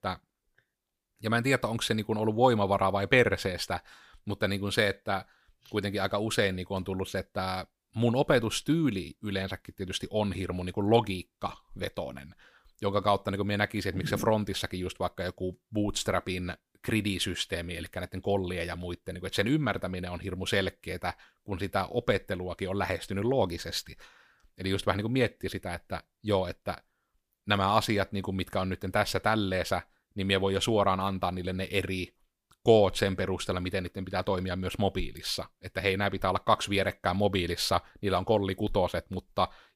Ja mä en tiedä, onko se niin kuin ollut voimavaraa vai perseestä, mutta niin kuin se, että kuitenkin aika usein niin kuin on tullut se, että mun opetustyyli yleensäkin tietysti on hirmu niin logiikkavetoinen joka kautta niin me näkisin, että miksi se frontissakin just vaikka joku bootstrapin kridisysteemi, eli näiden kollien ja muiden, niin kuin, että sen ymmärtäminen on hirmu selkeää, kun sitä opetteluakin on lähestynyt loogisesti. Eli just vähän niin kuin miettiä sitä, että joo, että nämä asiat, niin kuin, mitkä on nyt tässä tälleensä, niin me voi jo suoraan antaa niille ne eri, koot sen perusteella, miten niiden pitää toimia myös mobiilissa. Että hei, nämä pitää olla kaksi vierekkää mobiilissa, niillä on kolli kutoset, mutta